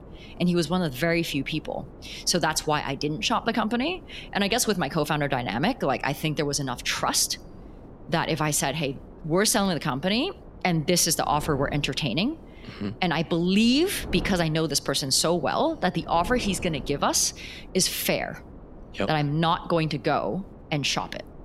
And he was one of the very few people. So that's why I didn't shop the company. And I guess with my co founder dynamic, like I think there was enough trust that if I said, hey, we're selling the company and this is the offer we're entertaining. Mm-hmm. And I believe because I know this person so well that the offer he's going to give us is fair, yep. that I'm not going to go and shop it.